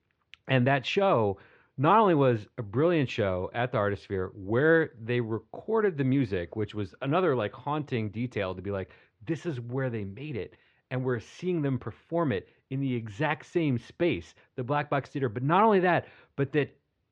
and that show not only was a brilliant show at the Artosphere where they recorded the music which was another like haunting detail to be like this is where they made it and we're seeing them perform it in the exact same space the black box theater but not only that but that